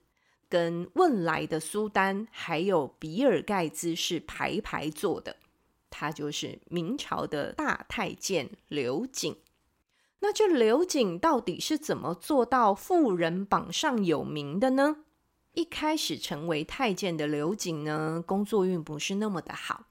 ，跟未来的苏丹还有比尔盖茨是排排坐的，他就是明朝的大太监刘瑾。那这刘瑾到底是怎么做到富人榜上有名的呢？一开始成为太监的刘瑾呢，工作运不是那么的好